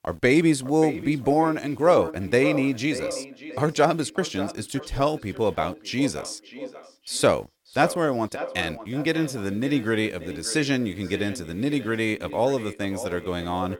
Our babies will be born and grow and they need Jesus. Our job as Christians is to tell people about Jesus. So, that's where I want to end. You can get into the nitty gritty of the decision. You can get into the nitty gritty of all of the things that are going on.